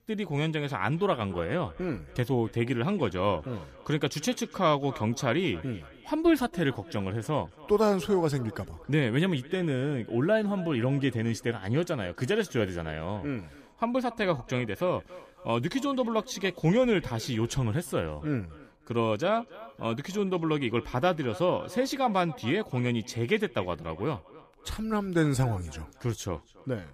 공연장에서 안 돌아간 거예요. 음. 계속 대기를 한 거죠. 음. 그러니까 주최 측하고 경찰이 음. 환불 사태를 걱정을 해서 또 다른 소요가 생길까봐. 네, 왜냐하면 이때는 온라인 환불 이런 게 되는 시대가 아니었잖아요. 그 자리에서 줘야 되잖아요. 음. 환불 사태가 걱정이 돼서 뉴키존더블럭 어, 측에 공연을 다시 요청을 했어요. 음. 그러자 뉴키존더블럭이 어, 이걸 받아들여서 3 시간 반 뒤에 공연이 재개됐다고 하더라고요. 참람된 상황이죠. 그렇죠. 네.